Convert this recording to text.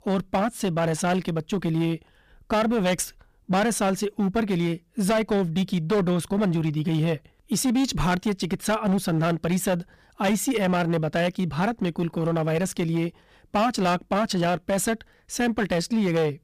और पाँच से बारह साल के बच्चों के लिए कार्बोवैक्स बारह साल से ऊपर के लिए जायकोव डी की दो डोज को मंजूरी दी गई है इसी बीच भारतीय चिकित्सा अनुसंधान परिषद आई ने बताया कि भारत में कुल, कुल कोरोना वायरस के लिए पांच लाख पांच हजार पैंसठ सैंपल टेस्ट लिए गए